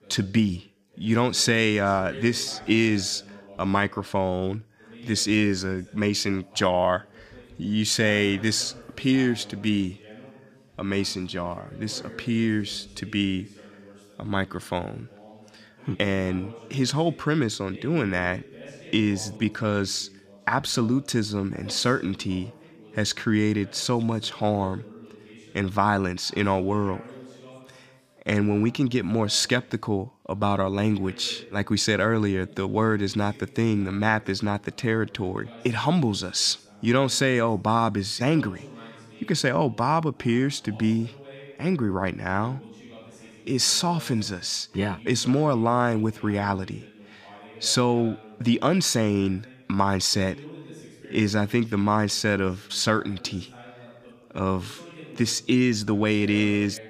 to be. You don't say, uh, This is a microphone. This is a mason jar. You say, This appears to be a mason jar. This appears to be a microphone. Hmm. And his whole premise on doing that is because absolutism and certainty has created so much harm and violence in our world and when we can get more skeptical about our language like we said earlier the word is not the thing the map is not the territory it humbles us you don't say oh bob is angry you can say oh bob appears to be angry right now it softens us yeah it's more aligned with reality so the unsaying mindset is i think the mindset of certainty of This is the way it is,